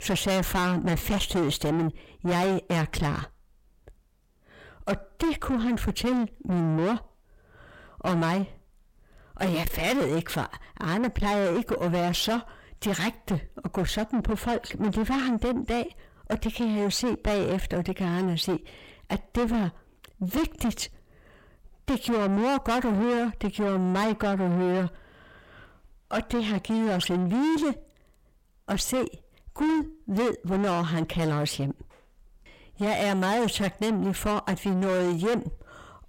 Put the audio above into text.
Så sagde far med fasthed i stemmen, jeg er klar. Og det kunne han fortælle min mor og mig. Og jeg fattede ikke, far, Arne plejer ikke at være så... Direkte at gå sådan på folk, men det var han den dag, og det kan jeg jo se bagefter, og det kan andre se, at det var vigtigt. Det gjorde mor godt at høre, det gjorde mig godt at høre, og det har givet os en hvile og se. Gud ved, hvornår han kalder os hjem. Jeg er meget taknemmelig for, at vi nåede hjem